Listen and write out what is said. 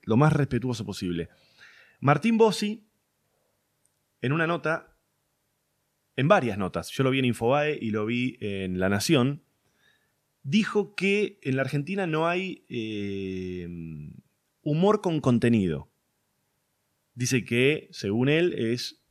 lo más respetuoso posible. Martín Bossi, en una nota, en varias notas, yo lo vi en Infobae y lo vi en La Nación, dijo que en la Argentina no hay eh, humor con contenido. Dice que, según él, es